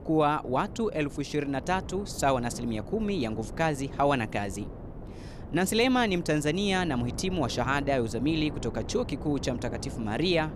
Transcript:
kuwa watu 23 sawa na asilimia 1 ya nguvu kazi hawana kazi nanslema ni mtanzania na mhitimu wa shahada ya uzamili kutoka chuo kikuu cha mtakatifu maria